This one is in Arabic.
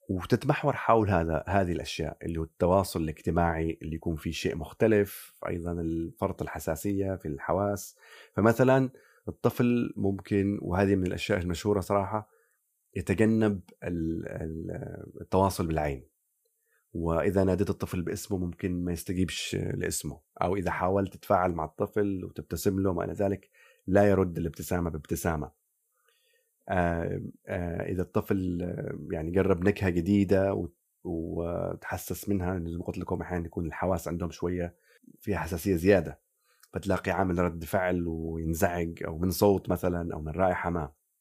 وتتمحور حول هذا هذه الاشياء اللي هو التواصل الاجتماعي اللي يكون فيه شيء مختلف ايضا فرط الحساسيه في الحواس فمثلا الطفل ممكن وهذه من الاشياء المشهوره صراحه يتجنب التواصل بالعين واذا ناديت الطفل باسمه ممكن ما يستجيبش لاسمه او اذا حاولت تتفاعل مع الطفل وتبتسم له وما ذلك لا يرد الابتسامه بابتسامه اذا الطفل يعني جرب نكهه جديده وتحسس منها زي ما قلت لكم احيانا يكون الحواس عندهم شويه فيها حساسيه زياده فتلاقي عامل رد فعل وينزعج او من صوت مثلا او من رائحه ما